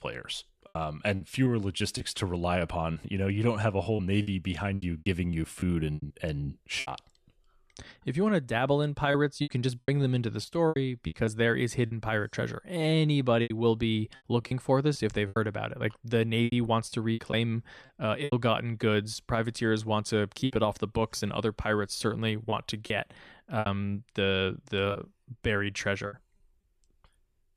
players um, and fewer logistics to rely upon you know you don't have a whole navy behind you giving you food and, and shot if you want to dabble in pirates, you can just bring them into the story because there is hidden pirate treasure. Anybody will be looking for this if they've heard about it. Like the navy wants to reclaim uh, ill-gotten goods, privateers want to keep it off the books, and other pirates certainly want to get um, the the buried treasure.